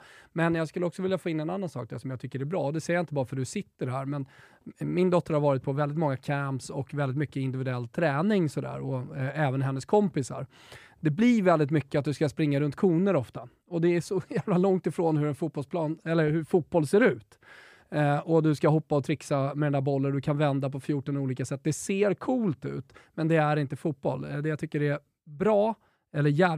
Men jag skulle också vilja få in en annan sak där, som jag tycker är bra, det säger jag inte bara för att du sitter här, men min dotter har varit på väldigt många camps och väldigt mycket individuell träning så där, och eh, även hennes kompisar. Det blir väldigt mycket att du ska springa runt koner ofta, och det är så jävla långt ifrån hur, en fotbollsplan, eller hur fotboll ser ut. Uh, och du ska hoppa och trixa med den där bollen, du kan vända på 14 olika sätt. Det ser coolt ut, men det är inte fotboll. Det jag tycker är bra, eller